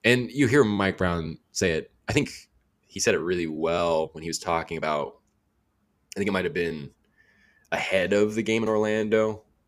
and you hear mike brown say it i think he said it really well when he was talking about i think it might have been ahead of the game in orlando